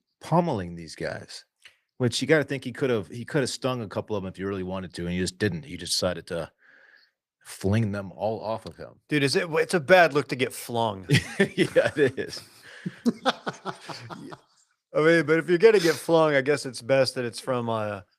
pummeling these guys. Which you got to think he could have he could have stung a couple of them if you really wanted to and he just didn't. He just decided to fling them all off of him. Dude, is it it's a bad look to get flung. yeah, it is. I mean, but if you're gonna get flung, I guess it's best that it's from a, you